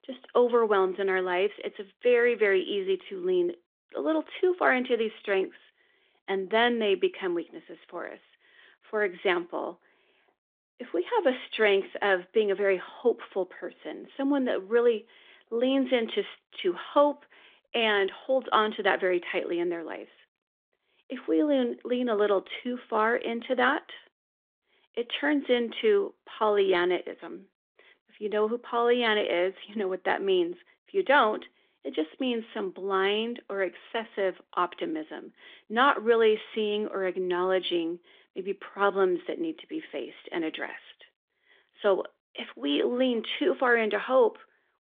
just overwhelmed in our lives. It's very, very easy to lean a little too far into these strengths and then they become weaknesses for us. For example, if we have a strength of being a very hopeful person, someone that really leans into to hope, and holds on to that very tightly in their lives. If we lean, lean a little too far into that, it turns into Pollyannaism. If you know who Pollyanna is, you know what that means. If you don't, it just means some blind or excessive optimism, not really seeing or acknowledging maybe problems that need to be faced and addressed. So if we lean too far into hope,